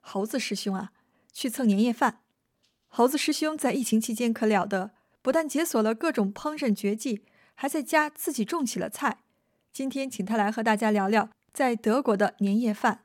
猴子师兄啊！去蹭年夜饭。猴子师兄在疫情期间可了得，不但解锁了各种烹饪绝技，还在家自己种起了菜。今天请他来和大家聊聊在德国的年夜饭